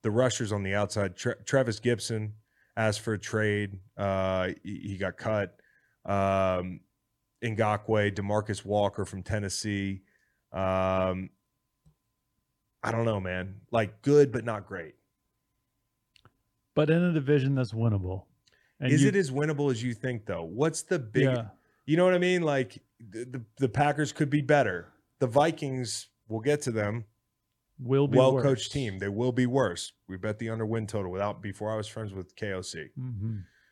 The rushers on the outside. Tra- Travis Gibson asked for a trade, uh, he-, he got cut. Um Ngakwe, Demarcus Walker from Tennessee. Um, I don't know, man. Like good, but not great. But in a division that's winnable. Is you- it as winnable as you think, though? What's the big. Yeah. You know what I mean? Like the, the, the Packers could be better. The Vikings, will get to them. Will be well coached team. They will be worse. We bet the under win total without. Before I was friends with KOC. Mm-hmm.